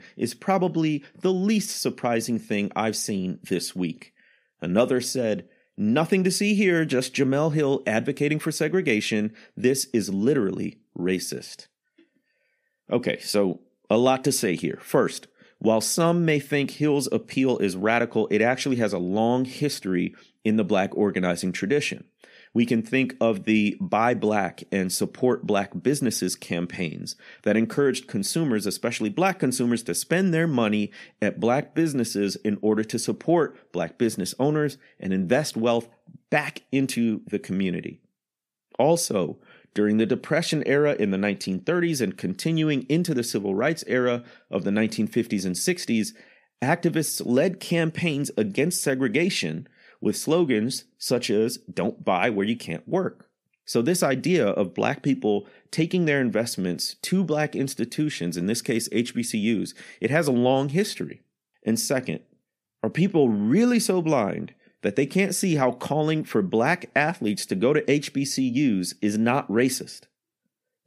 is probably the least surprising thing I've seen this week. Another said, nothing to see here. Just Jamel Hill advocating for segregation. This is literally racist. Okay. So a lot to say here. First, while some may think Hill's appeal is radical, it actually has a long history in the black organizing tradition. We can think of the Buy Black and Support Black Businesses campaigns that encouraged consumers, especially black consumers, to spend their money at black businesses in order to support black business owners and invest wealth back into the community. Also, during the Depression era in the 1930s and continuing into the civil rights era of the 1950s and 60s, activists led campaigns against segregation with slogans such as, don't buy where you can't work. So this idea of black people taking their investments to black institutions, in this case, HBCUs, it has a long history. And second, are people really so blind that they can't see how calling for black athletes to go to HBCUs is not racist.